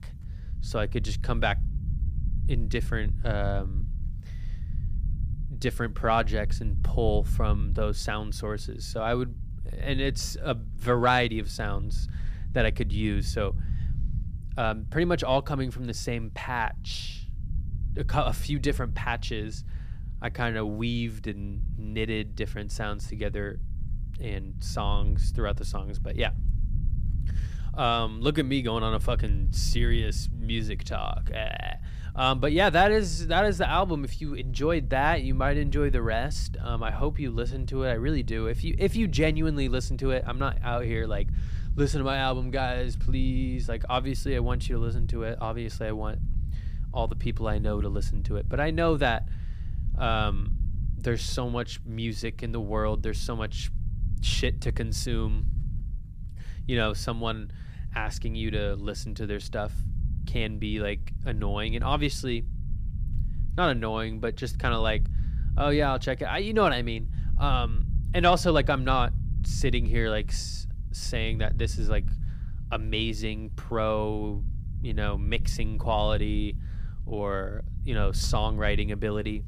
so I could just come back. In different um, different projects and pull from those sound sources. So I would, and it's a variety of sounds that I could use. So um, pretty much all coming from the same patch, a, cu- a few different patches. I kind of weaved and knitted different sounds together and songs throughout the songs. But yeah. Um, look at me going on a fucking serious music talk. Eh. Um, but yeah, that is that is the album. If you enjoyed that, you might enjoy the rest. Um, I hope you listen to it. I really do. If you if you genuinely listen to it, I'm not out here like listen to my album guys, please. like obviously I want you to listen to it. Obviously I want all the people I know to listen to it. But I know that um, there's so much music in the world, there's so much shit to consume. You know, someone asking you to listen to their stuff can be like annoying and obviously not annoying, but just kind of like, oh, yeah, I'll check it. I, you know what I mean? Um, and also, like, I'm not sitting here like s- saying that this is like amazing pro, you know, mixing quality or, you know, songwriting ability,